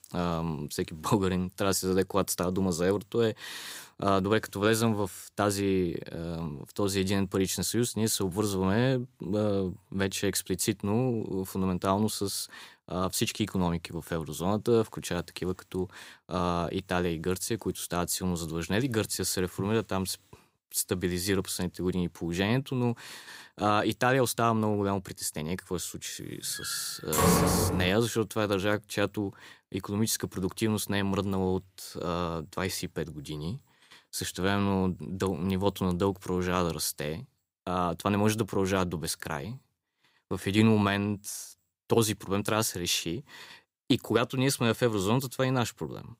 всеки българин трябва да се зададе когато става дума за еврото е добре като влезам в тази в този един паричен съюз ние се обвързваме вече експлицитно, фундаментално с всички економики в еврозоната, включава такива като Италия и Гърция, които стават силно задлъжнели. Гърция се реформира там се стабилизира последните години положението, но Италия остава много голямо притеснение какво се случи с, с нея защото това е държава, чиято Економическа продуктивност не е мръднала от а, 25 години, също време дъл... нивото на дълг продължава да расте, а, това не може да продължава до безкрай. В един момент този проблем трябва да се реши и когато ние сме в еврозоната, това е и наш проблем.